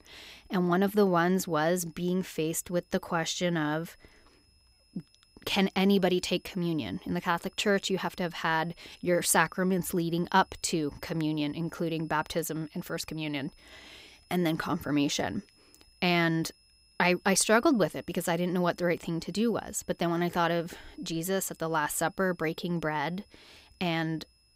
And one of the ones was being faced with the question of can anybody take communion? In the Catholic Church, you have to have had your sacraments leading up to communion, including baptism and first communion, and then confirmation. And I, I struggled with it because I didn't know what the right thing to do was. But then when I thought of Jesus at the Last Supper breaking bread and